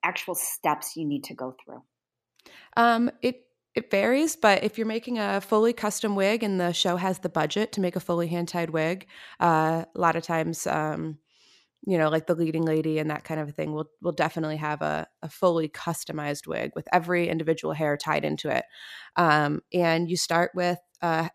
actual steps you need to go through? Um, it it varies, but if you're making a fully custom wig and the show has the budget to make a fully hand-tied wig, uh a lot of times um, you know, like the leading lady and that kind of a thing will will definitely have a, a fully customized wig with every individual hair tied into it. Um, and you start with uh